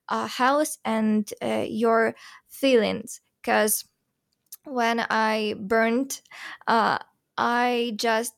health and uh, your feelings. Because when I burnt, uh, I